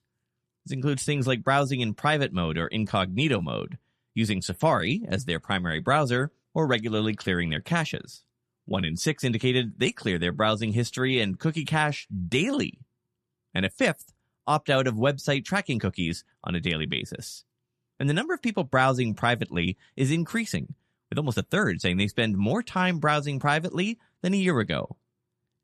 This includes things like browsing in private mode or incognito mode, using Safari as their primary browser, or regularly clearing their caches. One in six indicated they clear their browsing history and cookie cache daily. And a fifth opt out of website tracking cookies on a daily basis. And the number of people browsing privately is increasing, with almost a third saying they spend more time browsing privately than a year ago.